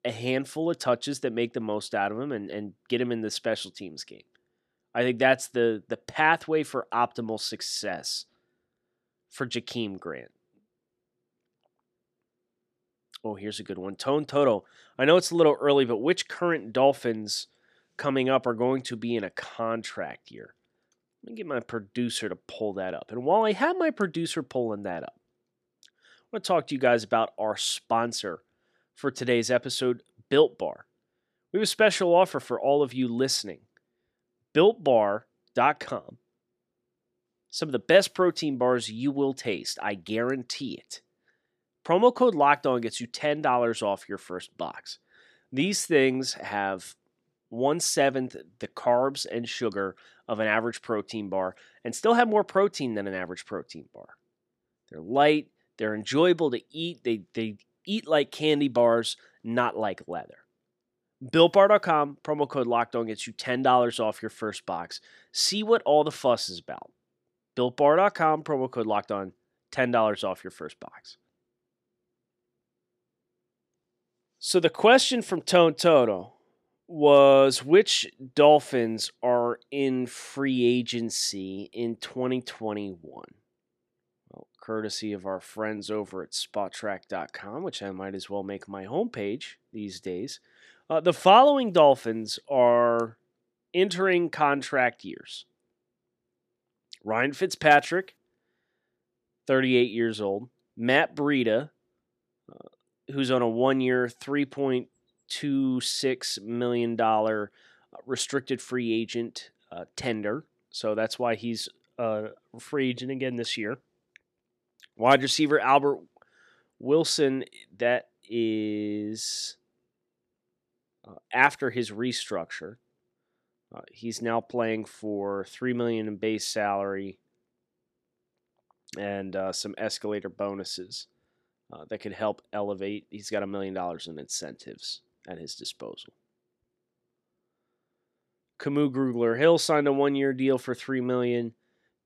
a handful of touches that make the most out of him and, and get him in the special teams game. I think that's the, the pathway for optimal success for Jakeem Grant. Oh, here's a good one. Tone Toto. I know it's a little early, but which current dolphins coming up are going to be in a contract year? Let me get my producer to pull that up. And while I have my producer pulling that up, I want to talk to you guys about our sponsor for today's episode, Built Bar. We have a special offer for all of you listening BuiltBar.com. Some of the best protein bars you will taste, I guarantee it. Promo code Locked on gets you $10 off your first box. These things have one seventh the carbs and sugar of an average protein bar and still have more protein than an average protein bar. They're light, they're enjoyable to eat, they, they eat like candy bars, not like leather. BuiltBar.com, promo code lockdown gets you $10 off your first box. See what all the fuss is about. Builtbar.com, promo code lockdown, $10 off your first box. So the question from Tone Toto was which Dolphins are in free agency in 2021? Well, courtesy of our friends over at SpotTrack.com, which I might as well make my homepage these days. Uh, the following Dolphins are entering contract years. Ryan Fitzpatrick, 38 years old. Matt Breida, Who's on a one- year 3.26 million dollar restricted free agent uh, tender. so that's why he's a uh, free agent again this year. wide receiver Albert Wilson that is uh, after his restructure, uh, he's now playing for three million in base salary and uh, some escalator bonuses. Uh, that could help elevate. He's got a million dollars in incentives at his disposal. Camus Grugler Hill signed a one-year deal for three million.